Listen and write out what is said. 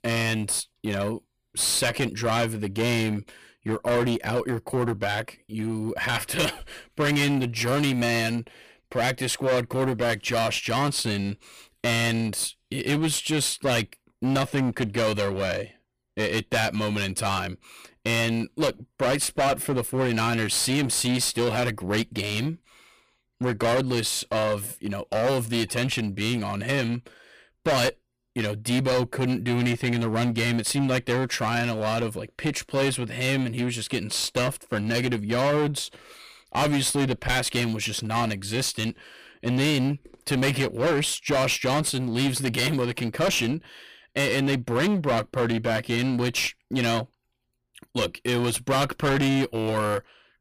and you know second drive of the game you're already out your quarterback you have to bring in the journeyman practice squad quarterback josh johnson and it was just like nothing could go their way at that moment in time and look bright spot for the 49ers CMC still had a great game regardless of you know all of the attention being on him but you know debo couldn't do anything in the run game it seemed like they were trying a lot of like pitch plays with him and he was just getting stuffed for negative yards obviously the pass game was just non-existent and then to make it worse Josh Johnson leaves the game with a concussion and they bring Brock Purdy back in, which, you know, look, it was Brock Purdy or